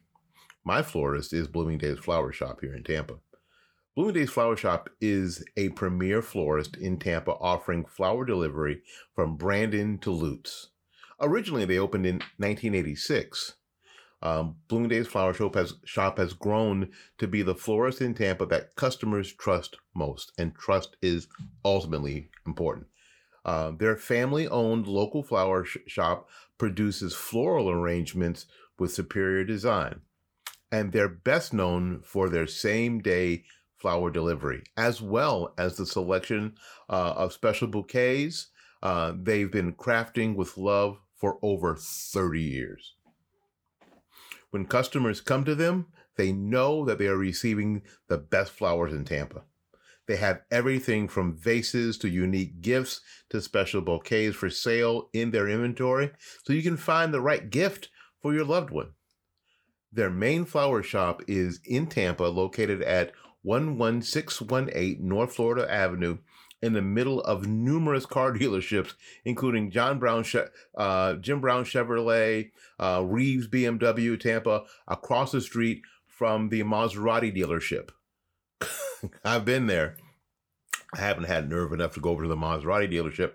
My florist is Blooming Days Flower Shop here in Tampa. Blooming Days Flower Shop is a premier florist in Tampa offering flower delivery from Brandon to Lutz. Originally, they opened in 1986. Um, Blooming Days Flower shop has, shop has grown to be the florist in Tampa that customers trust most, and trust is ultimately important. Uh, their family owned local flower sh- shop produces floral arrangements with superior design, and they're best known for their same day. Flower delivery, as well as the selection uh, of special bouquets uh, they've been crafting with love for over 30 years. When customers come to them, they know that they are receiving the best flowers in Tampa. They have everything from vases to unique gifts to special bouquets for sale in their inventory, so you can find the right gift for your loved one. Their main flower shop is in Tampa, located at 11618 North Florida Avenue, in the middle of numerous car dealerships, including John Brown, uh, Jim Brown, Chevrolet, uh, Reeves, BMW, Tampa, across the street from the Maserati dealership. I've been there. I haven't had nerve enough to go over to the Maserati dealership.